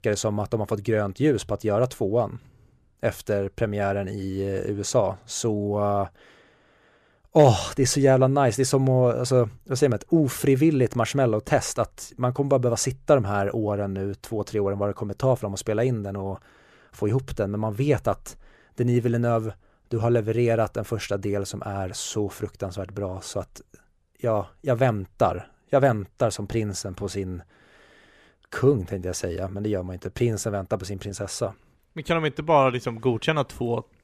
det som att de har fått grönt ljus på att göra tvåan efter premiären i USA, så åh, uh, oh, det är så jävla nice, det är som att, alltså, vad säger man, ett ofrivilligt marshmallow-test, att man kommer bara behöva sitta de här åren nu, två, tre åren, vad det kommer ta fram dem att spela in den och få ihop den, men man vet att, denivalenöv, du har levererat en första del som är så fruktansvärt bra, så att, ja, jag väntar, jag väntar som prinsen på sin kung, tänkte jag säga, men det gör man inte, prinsen väntar på sin prinsessa. Men kan de inte bara liksom godkänna två,